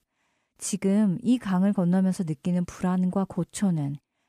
지금 이 강을 건너면서 느끼는 불안과 고초는